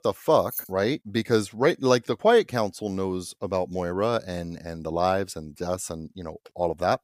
the fuck? Right? Because, right, like the Quiet Council knows about Moira and, and the lives and deaths and, you know, all of that.